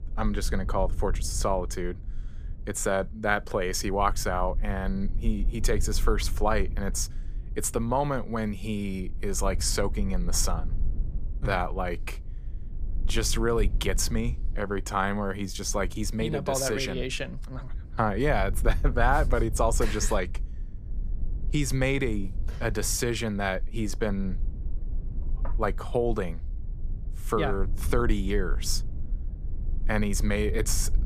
I'm just going to call it the Fortress of Solitude. It's that that place. He walks out, and he he takes his first flight, and it's it's the moment when he is like soaking in the sun, that mm-hmm. like, just really gets me every time. Where he's just like he's made he a decision. All that radiation. uh, yeah, it's that, that. But it's also just like he's made a a decision that he's been like holding for yeah. 30 years and he's made it's